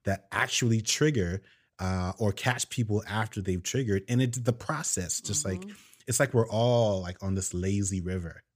that actually trigger uh or catch people after they've triggered and it's the process just mm-hmm. like it's like we're all like on this lazy river.